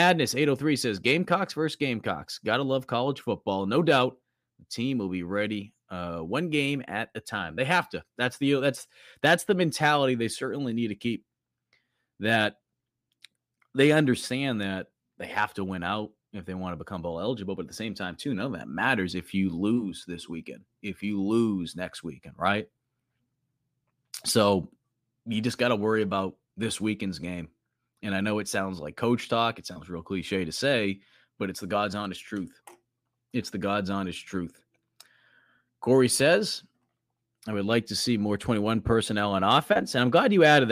eight hundred three says Gamecocks versus Gamecocks. Gotta love college football, no doubt. The team will be ready, uh one game at a time. They have to. That's the that's that's the mentality. They certainly need to keep that. They understand that they have to win out if they want to become bowl eligible. But at the same time, too, none of that matters if you lose this weekend. If you lose next weekend, right? So you just got to worry about this weekend's game. And I know it sounds like coach talk. It sounds real cliche to say, but it's the God's honest truth. It's the God's honest truth. Corey says, I would like to see more 21 personnel on offense. And I'm glad you added